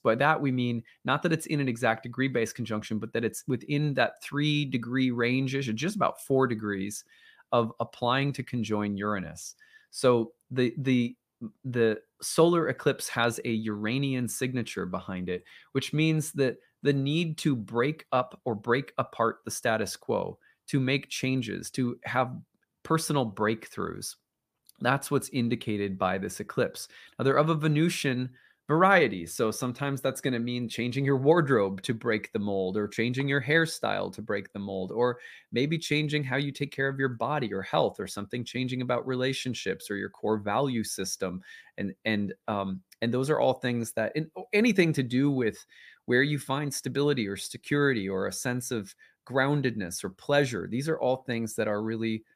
By that, we mean not that it's in an exact degree based conjunction, but that it's within that three degree range, just about four degrees of applying to conjoin Uranus. So the, the, the solar eclipse has a Uranian signature behind it, which means that the need to break up or break apart the status quo, to make changes, to have personal breakthroughs that's what's indicated by this eclipse now they're of a venusian variety so sometimes that's going to mean changing your wardrobe to break the mold or changing your hairstyle to break the mold or maybe changing how you take care of your body or health or something changing about relationships or your core value system and and um and those are all things that anything to do with where you find stability or security or a sense of groundedness or pleasure these are all things that are really